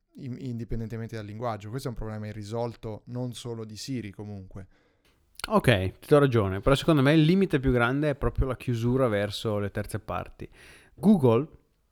indipendentemente dal linguaggio. Questo è un problema irrisolto, non solo di Siri, comunque. Ok, ti ho ragione. Però secondo me il limite più grande è proprio la chiusura verso le terze parti. Google,